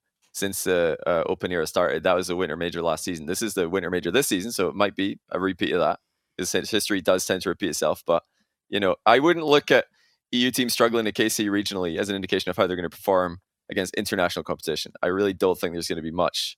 since the uh, Open era started. That was the Winter Major last season. This is the Winter Major this season, so it might be a repeat of that. Since history does tend to repeat itself, but you know I wouldn't look at EU teams struggling at KC regionally as an indication of how they're going to perform against international competition. I really don't think there's going to be much